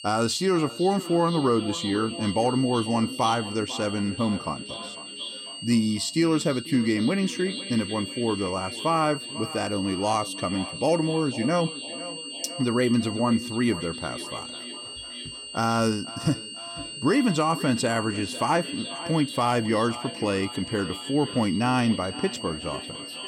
the Steelers are 4 and 4 on the road this year and Baltimore has won 5 of their 7 home contests. The Steelers have a two-game winning streak and have won four of their last five, with that only loss coming to Baltimore, as you know. The Ravens have won three of their past five. Uh, Ravens' offense averages 5.5 yards per play compared to 4.9 by Pittsburgh's offense.